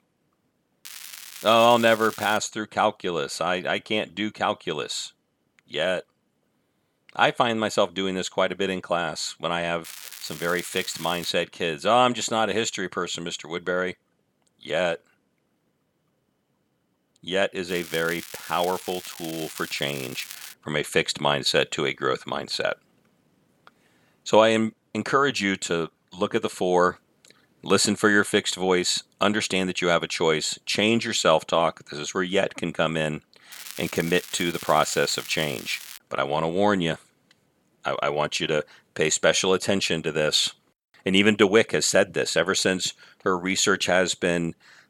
Oh, I'll never pass through calculus. I, I can't do calculus yet. I find myself doing this quite a bit in class when I have some very fixed mindset kids. Oh, I'm just not a history person, Mr. Woodbury. Yet. Yet is a very powerful tool for change from a fixed mindset to a growth mindset. So I am, encourage you to look at the four listen for your fixed voice understand that you have a choice change your self-talk this is where yet can come in and commit to the process of change but i want to warn you i, I want you to pay special attention to this and even dewick has said this ever since her research has been